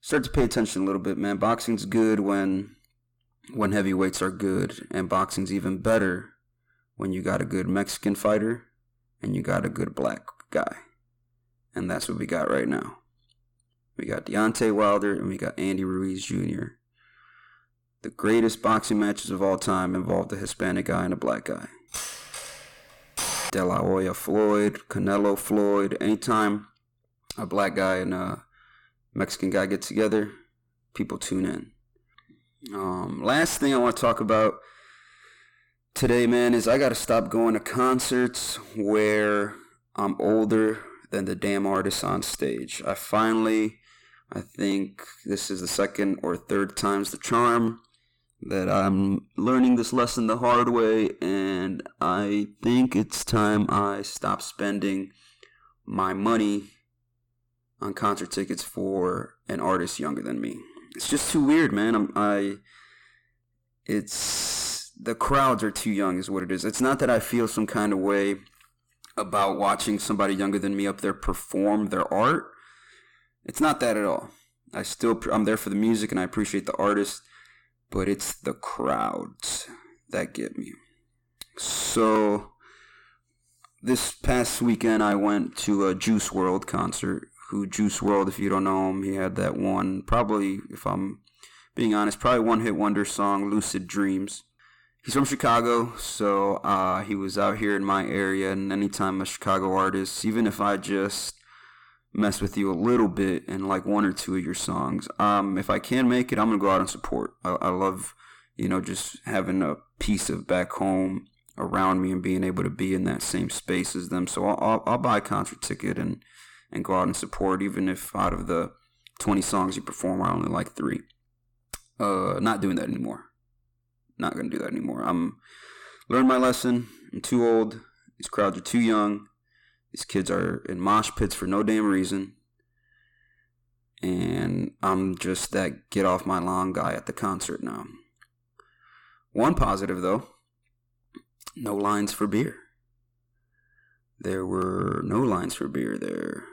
start to pay attention a little bit, man. Boxing's good when when heavyweights are good, and boxing's even better when you got a good Mexican fighter and you got a good black guy, and that's what we got right now. We got Deontay Wilder, and we got Andy Ruiz Jr. The greatest boxing matches of all time involved a Hispanic guy and a black guy. De La Hoya, Floyd, Canelo, Floyd. Anytime a black guy and a Mexican guy get together, people tune in. Um, last thing I want to talk about today, man, is I got to stop going to concerts where I'm older than the damn artists on stage. I finally, I think this is the second or third time's the charm. That I'm learning this lesson the hard way, and I think it's time I stop spending my money on concert tickets for an artist younger than me. It's just too weird, man I'm, i it's the crowds are too young is what it is. It's not that I feel some kind of way about watching somebody younger than me up there perform their art. It's not that at all I still I'm there for the music and I appreciate the artist but it's the crowds that get me so this past weekend i went to a juice world concert who juice world if you don't know him he had that one probably if i'm being honest probably one hit wonder song lucid dreams he's from chicago so uh, he was out here in my area and anytime a chicago artist even if i just mess with you a little bit and like one or two of your songs um if i can make it i'm gonna go out and support i, I love you know just having a piece of back home around me and being able to be in that same space as them so I'll, I'll I'll buy a concert ticket and and go out and support even if out of the 20 songs you perform i only like three uh not doing that anymore not gonna do that anymore i'm learned my lesson i'm too old these crowds are too young these kids are in mosh pits for no damn reason, and I'm just that get off my lawn guy at the concert now. One positive though: no lines for beer. There were no lines for beer there.